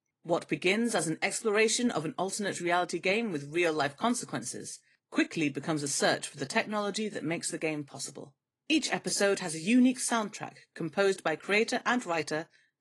What begins as an exploration of an alternate reality game with real-life consequences quickly becomes a search for the technology that makes the game possible. Each episode has a unique soundtrack composed by creator and writer